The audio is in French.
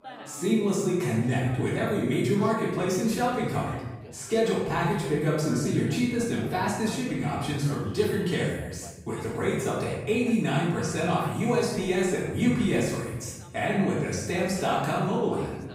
seamlessly connect with every major marketplace and shopping cart. Schedule package pickups and see your cheapest and fastest shipping options from different carriers, with rates up to 89% off USPS and UPS rates. And with the Stamps.com mobile app,